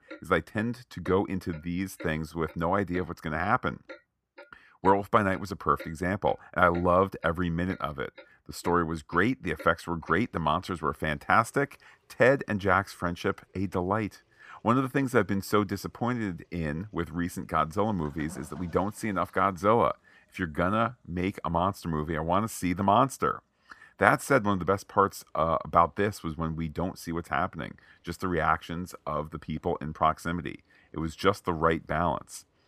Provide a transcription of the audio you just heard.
is i tend to go into these things with no idea of what's going to happen. werewolf by night was a perfect example and i loved every minute of it. The story was great. The effects were great. The monsters were fantastic. Ted and Jack's friendship, a delight. One of the things I've been so disappointed in with recent Godzilla movies is that we don't see enough Godzilla. If you're going to make a monster movie, I want to see the monster. That said, one of the best parts uh, about this was when we don't see what's happening, just the reactions of the people in proximity. It was just the right balance.